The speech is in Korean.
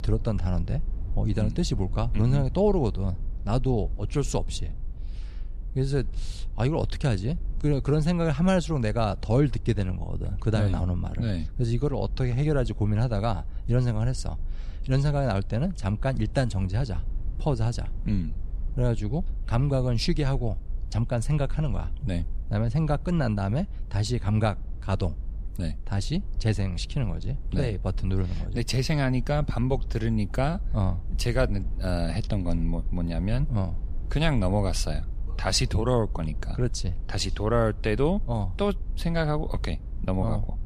들었던 단어인데 어이 단어 음. 뜻이 뭘까? 그런 생각이 음. 떠오르거든. 나도 어쩔 수 없이. 그래서 아 이걸 어떻게 하지 그래, 그런 생각을 하면 할수록 내가 덜 듣게 되는 거거든 그 다음에 네, 나오는 말을 네. 그래서 이걸 어떻게 해결하지 고민하다가 이런 생각을 했어 이런 생각이 나올 때는 잠깐 일단 정지하자 퍼즈하자 음. 그래가지고 감각은 쉬게 하고 잠깐 생각하는 거야 네. 그다음에 생각 끝난 다음에 다시 감각 가동 네. 다시 재생시키는 거지 플레이 네. 버튼 누르는 거지 네, 재생하니까 반복 들으니까 어 제가 어, 했던 건 뭐, 뭐냐면 어 그냥 넘어갔어요. 다시 돌아올 응. 거니까. 그렇지. 다시 돌아올 때도 어. 또 생각하고 오케이. 넘어가고.